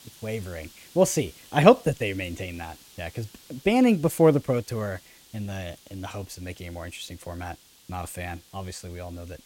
it's wavering we'll see i hope that they maintain that yeah because banning before the pro tour in the in the hopes of making a more interesting format not a fan obviously we all know that